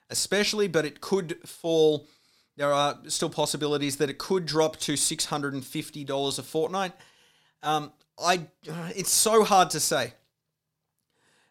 Especially, but it could fall. There are still possibilities that it could drop to six hundred and fifty dollars a fortnight. Um, I, it's so hard to say.